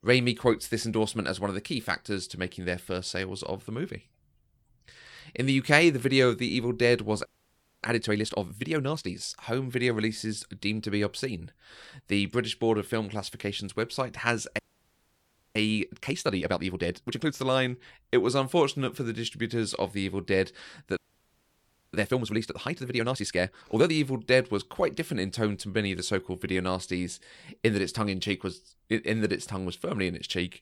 Raimi quotes this endorsement as one of the key factors to making their first sales of the movie. In the UK, the video of *The Evil Dead* was added to a list of video nasties, home video releases deemed to be obscene. The British Board of Film Classifications website has a case study about *The Evil Dead*, which includes the line: "It was unfortunate for the distributors of *The Evil Dead* that their film was released at the height of the video nasty scare." Although *The Evil Dead* was quite different in tone to many of the so-called video nasties, in that its tongue in cheek was, in that its tongue was firmly in its cheek.